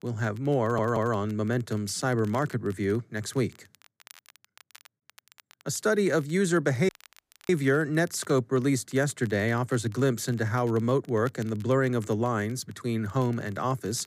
We'll have more on Momentum's Cyber Market Review next week. A study of user behavior, Netscope released yesterday, offers a glimpse into how remote work and the blurring of the lines between home and office